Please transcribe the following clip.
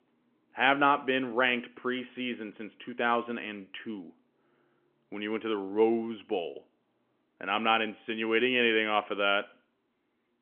Have not been ranked preseason since two thousand and two. When you went to the Rose Bowl. And I'm not insinuating anything off of that.